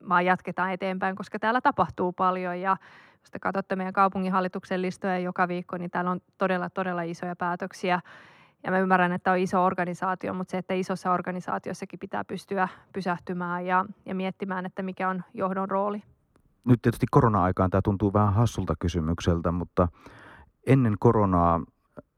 vaan jatketaan eteenpäin, koska täällä tapahtuu paljon ja jos te katsotte meidän kaupunginhallituksen listoja joka viikko, niin täällä on todella, todella isoja päätöksiä ja mä ymmärrän, että on iso organisaatio, mutta se, että isossa organisaatiossakin pitää pystyä pysähtymään ja, ja miettimään, että mikä on johdon rooli. Nyt tietysti korona-aikaan tämä tuntuu vähän hassulta kysymykseltä, mutta ennen koronaa